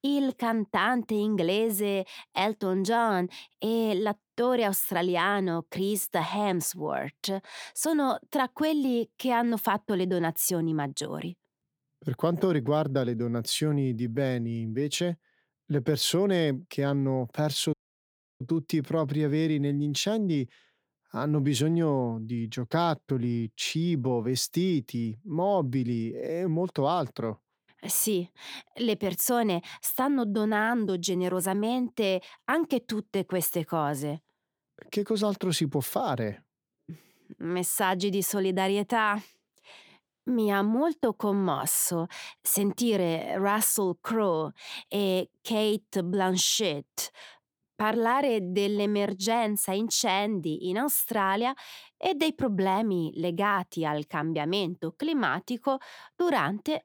il cantante inglese Elton John e l'attore australiano Chris Hemsworth sono tra quelli che hanno fatto le donazioni maggiori. Per quanto riguarda le donazioni di beni, invece, le persone che hanno perso tutti i propri averi negli incendi hanno bisogno di giocattoli, cibo, vestiti, mobili e molto altro. Sì, le persone stanno donando generosamente anche tutte queste cose. Che cos'altro si può fare? Messaggi di solidarietà. Mi ha molto commosso sentire Russell Crowe e Kate Blanchett parlare dell'emergenza incendi in Australia e dei problemi legati al cambiamento climatico durante